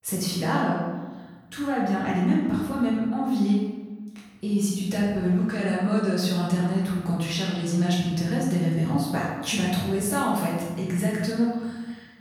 Cette fille- là euh, tout va bien, elle est même parfois même enviée. Et si tu tapes look à la mode sur internet ou quand tu cherches des images Pinterest des références, bah tu vas trouver ça en fait exactement.